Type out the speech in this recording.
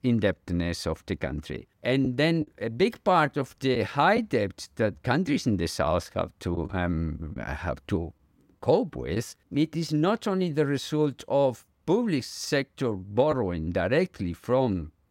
indebtedness of the country. And then a big part of the high debt that countries in the South have to, um, have to cope with, it is not only the result of public sector borrowing directly from